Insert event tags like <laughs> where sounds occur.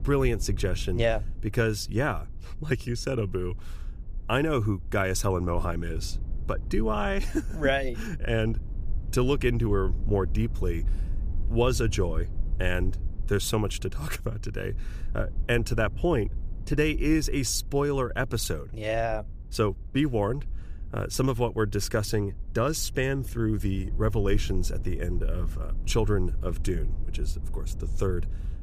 brilliant suggestion. Yeah. Because yeah, like you said, Abu, I know who Gaius Helen Moheim is, but do I? Right. <laughs> and to look into her more deeply was a joy. And there's so much to talk about today. Uh, and to that point, today is a spoiler episode. Yeah. So be warned uh, some of what we're discussing does span through the revelations at the end of uh, Children of Dune, which is, of course, the third